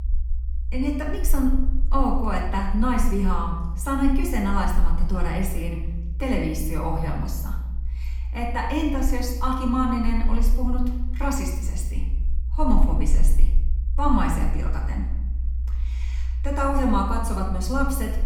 En, että miksi on ok, että naisvihaa saa näin kyseenalaistamatta tuoda esiin televisio-ohjelmassa? Että entäs jos Aki Manninen olisi puhunut rasistisesti, homofobisesti, vammaisia pilkaten – Tätä ohjelmaa katsovat myös lapset,